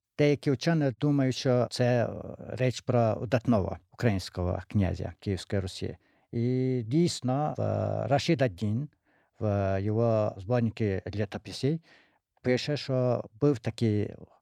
Деякі учені думають, що це річ про удатнову українського князя Київської Русі. І дійсно Рашіда Дін, в його зборні літописів пише, що був